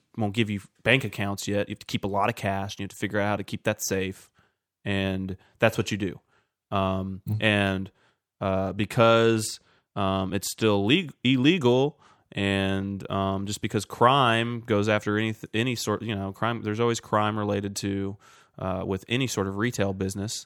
won't give you bank accounts yet. You have to keep a lot of cash, and you have to figure out how to keep that safe. And that's what you do. Um, mm-hmm. And uh, because um, it's still legal, illegal, and um, just because crime goes after any any sort, you know, crime. There's always crime related to. Uh, with any sort of retail business,